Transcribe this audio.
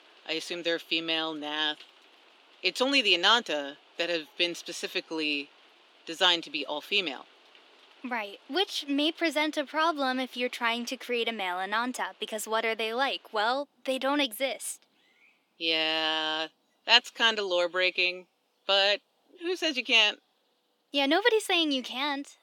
assume they're female nath. It's only the Ananta that have been specifically designed to be all female. Right, which may present a problem if you're trying to create a male Ananta, because what are they like? Well, they don't exist. Yeah, that's kind of lore breaking, but. Who says you can't? Yeah, nobody's saying you can't.